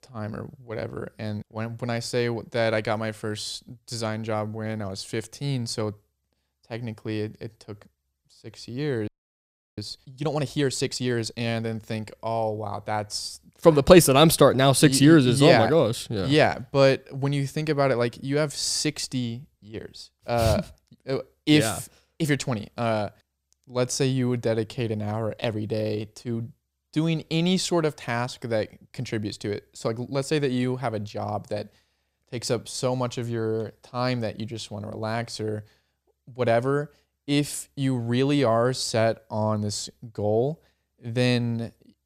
time or whatever? And when, when I say that I got my first design job when I was fifteen, so technically it, it took six years. You don't want to hear six years and then think, oh wow, that's from the place that I'm starting now. Six y- years is yeah. oh my gosh, yeah. Yeah, but when you think about it, like you have sixty years uh, if yeah. if you're twenty. Uh, let's say you would dedicate an hour every day to doing any sort of task that contributes to it so like let's say that you have a job that takes up so much of your time that you just want to relax or whatever if you really are set on this goal then